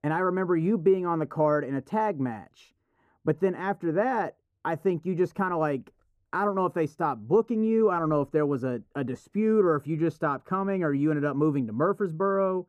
and I remember you being on the card in a tag match. But then after that, I think you just kind of like, I don't know if they stopped booking you. I don't know if there was a, a dispute or if you just stopped coming or you ended up moving to Murfreesboro.